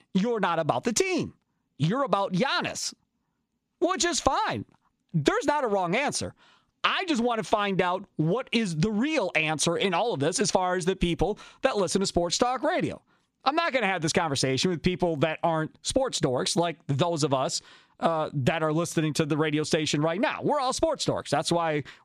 You're not about the team. You're about Giannis, which is fine. There's not a wrong answer. I just want to find out what is the real answer in all of this as far as the people that listen to sports talk radio. I'm not going to have this conversation with people that aren't sports dorks like those of us uh, that are listening to the radio station right now. We're all sports dorks. That's why